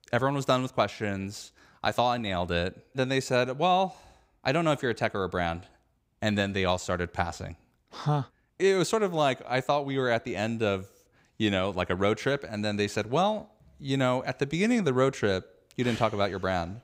everyone was done with questions. I thought I nailed it. Then they said, Well, I don't know if you're a tech or a brand. And then they all started passing. Huh. It was sort of like I thought we were at the end of, you know, like a road trip. And then they said, Well, you know, at the beginning of the road trip, you didn't talk about your brand.